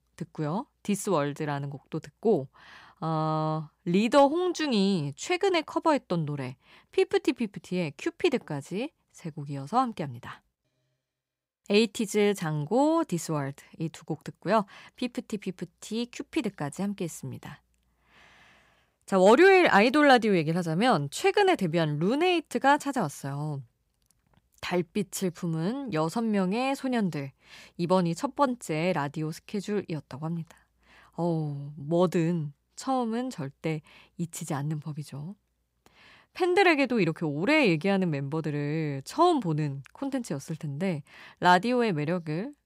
듣고요. 디스월드라는 곡도 듣고 어, 리더 홍중이 최근에 커버했던 노래 피프티피프티의 큐피드까지 세곡 이어서 함께합니다. 에이티즈 장고 디스월드 이두곡 듣고요. 피프티 피프티 큐피드까지 함께했습니다. 자 월요일 아이돌 라디오 얘기를 하자면 최근에 데뷔한 루네이트가 찾아왔어요. 달빛을 품은 여섯 명의 소년들 이번이 첫 번째 라디오 스케줄이었다고 합니다. 어 뭐든 처음은 절대 잊지 히 않는 법이죠. 팬들에게도 이렇게 오래 얘기하는 멤버들을 처음 보는 콘텐츠였을 텐데, 라디오의 매력을